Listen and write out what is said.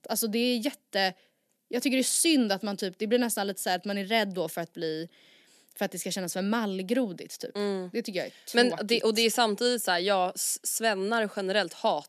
Alltså det är jätte, jag tycker det är synd att man typ, det blir nästan lite såhär att man är rädd då för att bli för att det ska kännas en mallgrodigt typ. Mm. Det tycker jag är Men det, Och det är samtidigt så här, ja s- svennar generellt